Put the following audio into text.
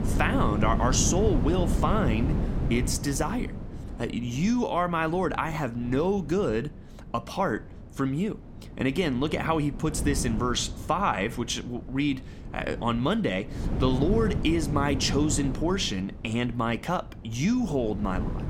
found. Our soul will find its desire. You are my Lord. I have no good apart from. From you, and again, look at how he puts this in verse five, which we'll read uh, on Monday. The Lord is my chosen portion and my cup. You hold my lot,